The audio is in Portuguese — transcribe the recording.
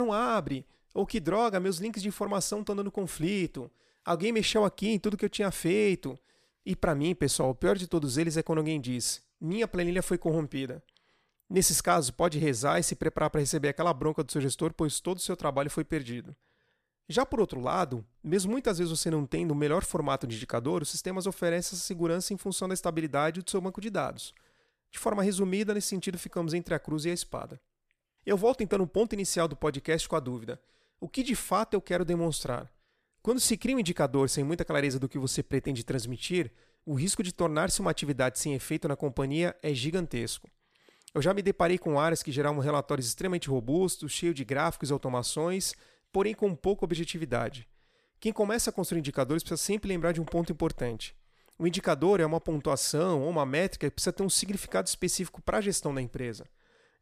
abre, ou que droga, meus links de informação estão dando conflito, alguém mexeu aqui em tudo que eu tinha feito. E para mim, pessoal, o pior de todos eles é quando alguém diz: minha planilha foi corrompida. Nesses casos, pode rezar e se preparar para receber aquela bronca do seu gestor, pois todo o seu trabalho foi perdido. Já por outro lado, mesmo muitas vezes você não tendo o melhor formato de indicador, os sistemas oferecem essa segurança em função da estabilidade do seu banco de dados. De forma resumida, nesse sentido ficamos entre a cruz e a espada. Eu volto então no ponto inicial do podcast com a dúvida: o que de fato eu quero demonstrar? Quando se cria um indicador sem muita clareza do que você pretende transmitir, o risco de tornar-se uma atividade sem efeito na companhia é gigantesco. Eu já me deparei com áreas que geravam relatórios extremamente robustos, cheio de gráficos e automações, porém com pouca objetividade. Quem começa a construir indicadores precisa sempre lembrar de um ponto importante. O indicador é uma pontuação ou uma métrica que precisa ter um significado específico para a gestão da empresa.